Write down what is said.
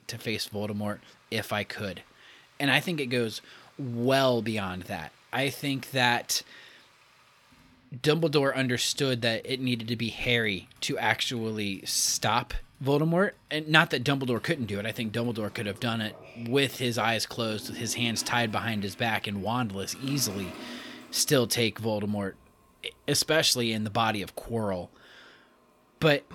to face Voldemort if I could. And I think it goes well beyond that. I think that Dumbledore understood that it needed to be Harry to actually stop Voldemort. And not that Dumbledore couldn't do it, I think Dumbledore could have done it with his eyes closed, with his hands tied behind his back and wandless easily. Still take Voldemort, especially in the body of Quirrell. But